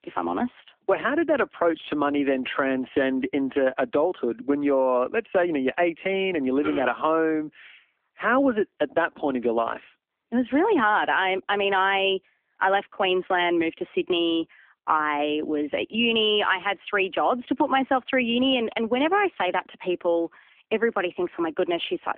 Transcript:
if i'm honest well how did that approach to money then transcend into adulthood when you're let's say you know you're 18 and you're living at a home how was it at that point of your life it was really hard I, I mean i i left queensland moved to sydney i was at uni i had three jobs to put myself through uni and, and whenever i say that to people everybody thinks oh my goodness she's